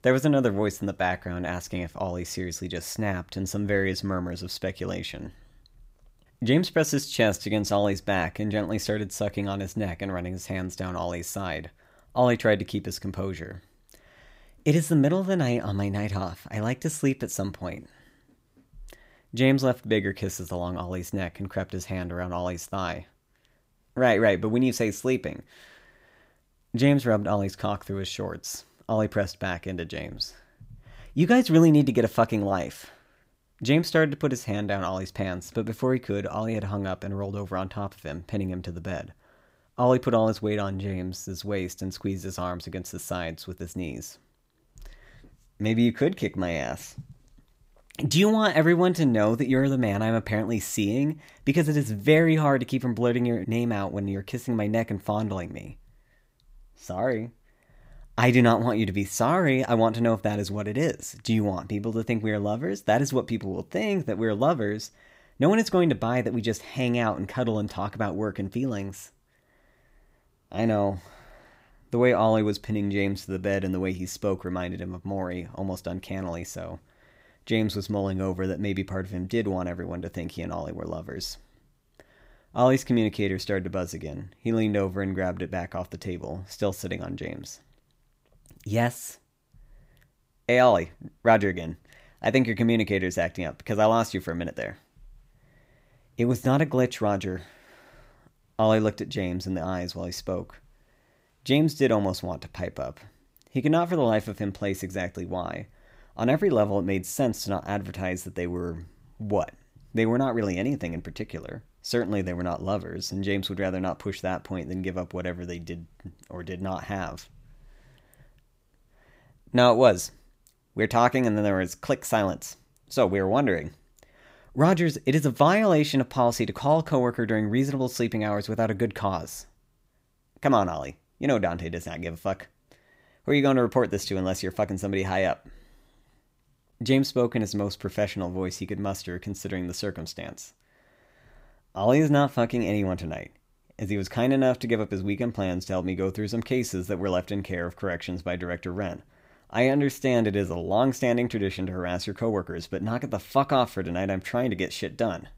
There was another voice in the background asking if Ollie seriously just snapped and some various murmurs of speculation. James pressed his chest against Ollie's back and gently started sucking on his neck and running his hands down Ollie's side. Ollie tried to keep his composure it is the middle of the night on my night off. i like to sleep at some point james left bigger kisses along ollie's neck and crept his hand around ollie's thigh right right but when you say sleeping james rubbed ollie's cock through his shorts ollie pressed back into james you guys really need to get a fucking life james started to put his hand down ollie's pants but before he could ollie had hung up and rolled over on top of him pinning him to the bed ollie put all his weight on james's waist and squeezed his arms against his sides with his knees Maybe you could kick my ass. Do you want everyone to know that you're the man I'm apparently seeing? Because it is very hard to keep from blurting your name out when you're kissing my neck and fondling me. Sorry. I do not want you to be sorry. I want to know if that is what it is. Do you want people to think we are lovers? That is what people will think that we're lovers. No one is going to buy that we just hang out and cuddle and talk about work and feelings. I know the way ollie was pinning james to the bed and the way he spoke reminded him of maury, almost uncannily so. james was mulling over that maybe part of him did want everyone to think he and ollie were lovers. ollie's communicator started to buzz again. he leaned over and grabbed it back off the table, still sitting on james. "yes?" "hey, ollie, roger again. i think your communicator's acting up because i lost you for a minute there." "it was not a glitch, roger." ollie looked at james in the eyes while he spoke. James did almost want to pipe up. He could not for the life of him place exactly why. On every level, it made sense to not advertise that they were. what? They were not really anything in particular. Certainly, they were not lovers, and James would rather not push that point than give up whatever they did or did not have. Now it was. We were talking, and then there was click silence. So we were wondering Rogers, it is a violation of policy to call a co worker during reasonable sleeping hours without a good cause. Come on, Ollie. You know Dante does not give a fuck. Who are you going to report this to unless you're fucking somebody high up? James spoke in his most professional voice he could muster, considering the circumstance. Ollie is not fucking anyone tonight, as he was kind enough to give up his weekend plans to help me go through some cases that were left in care of corrections by Director Wren. I understand it is a long standing tradition to harass your co workers, but knock it the fuck off for tonight. I'm trying to get shit done.